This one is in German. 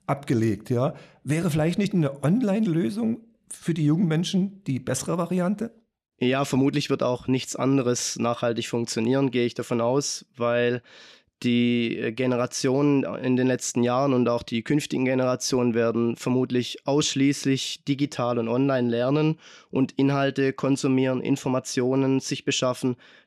abgelegt, ja. Wäre vielleicht nicht eine Online-Lösung für die jungen Menschen die bessere Variante? Ja, vermutlich wird auch nichts anderes nachhaltig funktionieren, gehe ich davon aus, weil. Die Generationen in den letzten Jahren und auch die künftigen Generationen werden vermutlich ausschließlich digital und online lernen und Inhalte konsumieren, Informationen sich beschaffen.